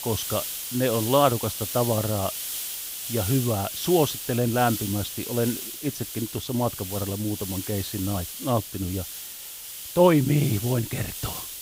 koska ne on laadukasta tavaraa ja hyvää. Suosittelen lämpimästi. Olen itsekin tuossa matkan muutaman keissin nauttinut ja toimii, voin kertoa.